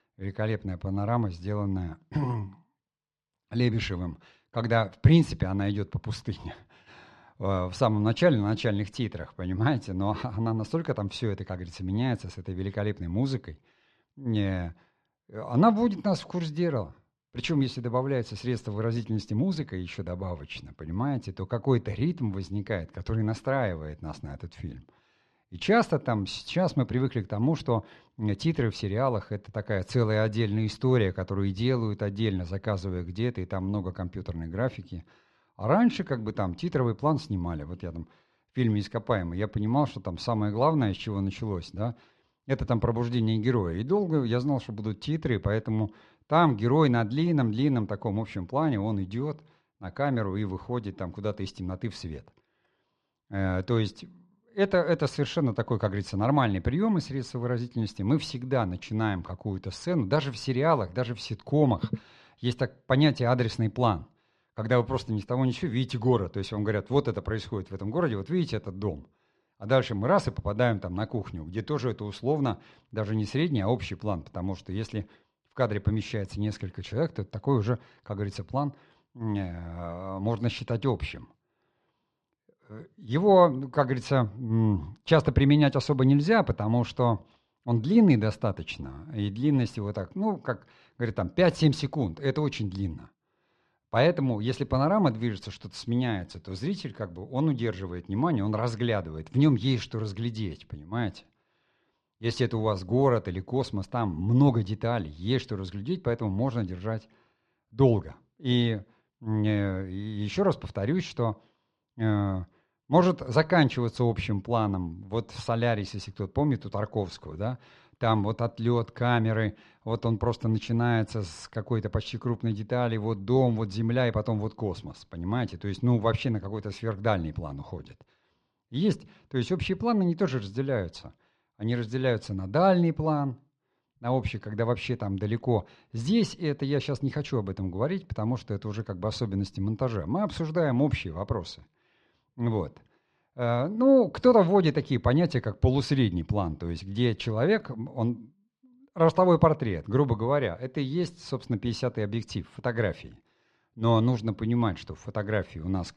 великолепная панорама, сделанная Лебешевым, когда, в принципе, она идет по пустыне в самом начале, на начальных титрах, понимаете, но она настолько там все это, как говорится, меняется с этой великолепной музыкой, не... она будет нас в курс дела. Причем, если добавляется средства выразительности музыка еще добавочно, понимаете, то какой-то ритм возникает, который настраивает нас на этот фильм. И часто там, сейчас мы привыкли к тому, что титры в сериалах — это такая целая отдельная история, которую делают отдельно, заказывая где-то, и там много компьютерной графики. А раньше как бы там титровый план снимали. Вот я там в фильме «Ископаемый» я понимал, что там самое главное, с чего началось, да, это там пробуждение героя. И долго я знал, что будут титры, поэтому там герой на длинном-длинном таком общем плане, он идет на камеру и выходит там куда-то из темноты в свет. То есть... Это, это, совершенно такой, как говорится, нормальный прием и средства выразительности. Мы всегда начинаем какую-то сцену, даже в сериалах, даже в ситкомах. Есть так понятие адресный план, когда вы просто ни с того ничего видите город. То есть вам говорят, вот это происходит в этом городе, вот видите этот дом. А дальше мы раз и попадаем там на кухню, где тоже это условно даже не средний, а общий план. Потому что если в кадре помещается несколько человек, то такой уже, как говорится, план можно считать общим. Его, как говорится, часто применять особо нельзя, потому что он длинный достаточно, и длинность его так, ну, как говорится, там 5-7 секунд это очень длинно. Поэтому, если панорама движется, что-то сменяется, то зритель, как бы, он удерживает внимание, он разглядывает. В нем есть что разглядеть, понимаете. Если это у вас город или космос, там много деталей, есть что разглядеть, поэтому можно держать долго. И еще раз повторюсь, что может заканчиваться общим планом. Вот в Солярисе, если кто-то помнит, у Тарковского, да, там вот отлет камеры, вот он просто начинается с какой-то почти крупной детали, вот дом, вот земля, и потом вот космос, понимаете? То есть, ну, вообще на какой-то сверхдальний план уходит. Есть, то есть общие планы, они тоже разделяются. Они разделяются на дальний план, на общий, когда вообще там далеко. Здесь это я сейчас не хочу об этом говорить, потому что это уже как бы особенности монтажа. Мы обсуждаем общие вопросы. Вот. Ну, кто-то вводит такие понятия, как полусредний план, то есть, где человек, он ростовой портрет, грубо говоря, это и есть, собственно, 50-й объектив фотографии. Но нужно понимать, что в фотографии у нас